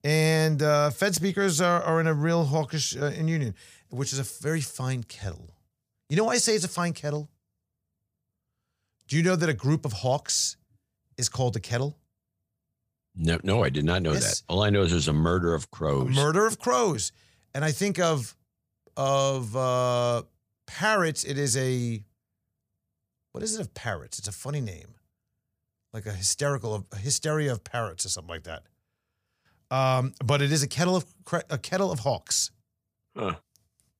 And uh, Fed speakers are, are in a real hawkish uh, in union, which is a very fine kettle. You know why I say it's a fine kettle. Do you know that a group of hawks is called a kettle? No, no, I did not know this, that. All I know is there's a murder of crows. A murder of crows, and I think of of uh, parrots. It is a what is it of parrots? It's a funny name, like a hysterical a hysteria of parrots or something like that. Um, but it is a kettle of a kettle of hawks. Huh.